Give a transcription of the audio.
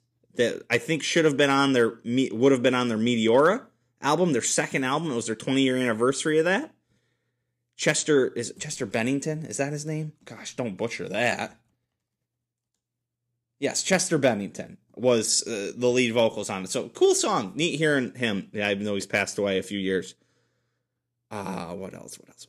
that I think should have been on their would have been on their Meteora album, their second album. It was their twenty year anniversary of that. Chester is it Chester Bennington? Is that his name? Gosh, don't butcher that. Yes, Chester Bennington was uh, the lead vocals on it. So cool song, neat hearing him. Yeah, even though he's passed away a few years. Ah, uh, what, else, what else?